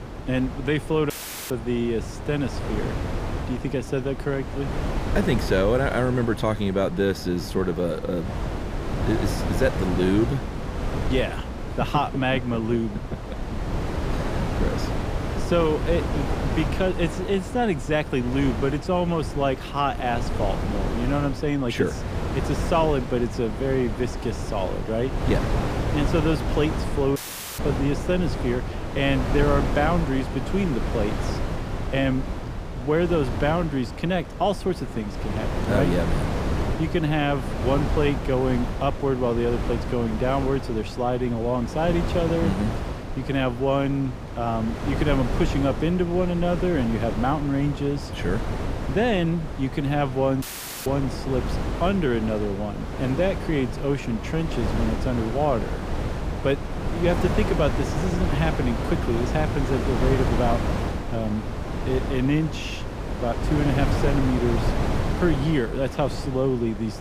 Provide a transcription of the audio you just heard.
And they float of the asthenosphere. Do you think I said that correctly? I think so, and I, I remember talking about this as sort of a. a is, is that the lube? Yeah, the hot magma lube. Gross. So, it, because it's it's not exactly lube, but it's almost like hot asphalt. More, you know what I'm saying? Like sure. it's it's a solid, but it's a very viscous solid, right? Yeah. And so those plates float top of the asthenosphere, and there are boundaries between the plates. And where those boundaries connect, all sorts of things can happen. Right? Oh, yeah, man. You can have one plate going upward while the other plate's going downward. So they're sliding alongside each other. Mm-hmm. You can have one, um, you can have them pushing up into one another, and you have mountain ranges. Sure. Then you can have ones one slips. Under another one, and that creates ocean trenches when it's underwater. But you have to think about this: this isn't happening quickly. This happens at the rate of about um, an inch, about two and a half centimeters per year. That's how slowly these